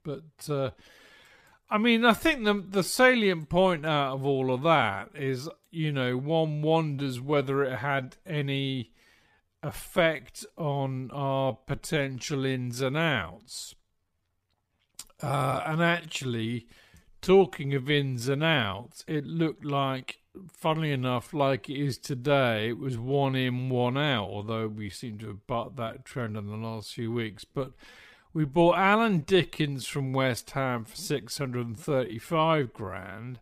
but uh, I mean, I think the the salient point out of all of that is, you know, one wonders whether it had any effect on our potential ins and outs. Uh, And actually, talking of ins and outs, it looked like, funnily enough, like it is today, it was one in, one out, although we seem to have bought that trend in the last few weeks. But we bought Alan Dickens from West Ham for 635 grand,